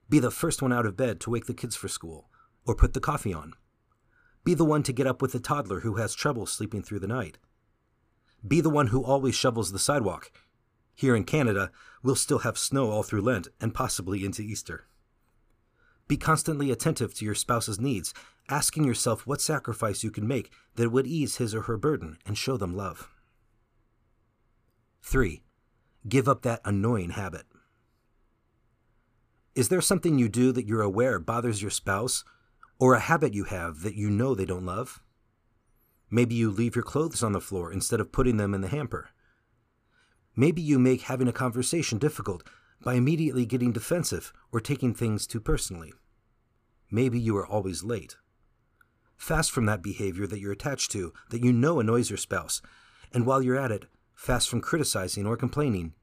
Be the first one out of bed to wake the kids for school or put the coffee on. Be the one to get up with the toddler who has trouble sleeping through the night. Be the one who always shovels the sidewalk here in Canada, we'll still have snow all through Lent and possibly into Easter. Be constantly attentive to your spouse's needs, asking yourself what sacrifice you can make that would ease his or her burden and show them love. 3. Give up that annoying habit. Is there something you do that you're aware bothers your spouse, or a habit you have that you know they don't love? Maybe you leave your clothes on the floor instead of putting them in the hamper. Maybe you make having a conversation difficult by immediately getting defensive or taking things too personally. Maybe you are always late. Fast from that behavior that you're attached to that you know annoys your spouse, and while you're at it, fast from criticizing or complaining,